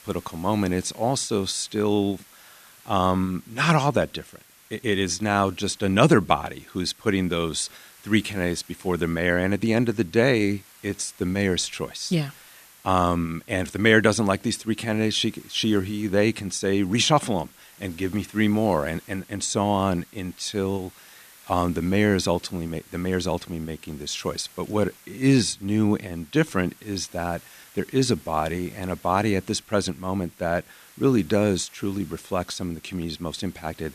political moment, it's also still um, not all that different. It, it is now just another body who is putting those three candidates before the mayor, and at the end of the day, it's the mayor's choice. Yeah. Um, and if the mayor doesn't like these three candidates, she, she or he, they can say, reshuffle them and give me three more, and, and, and so on until um, the, mayor is ultimately ma- the mayor is ultimately making this choice. But what is new and different is that there is a body, and a body at this present moment that really does truly reflect some of the communities most impacted